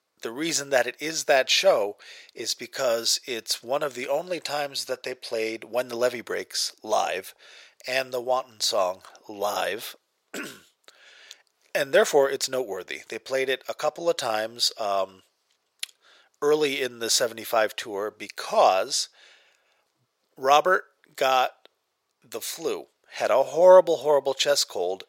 the reason that it is that show is because it's one of the only times that they played when the levee breaks live and the wanton song live and therefore it's noteworthy they played it a couple of times um, early in the 75 tour because robert got the flu had a horrible horrible chest cold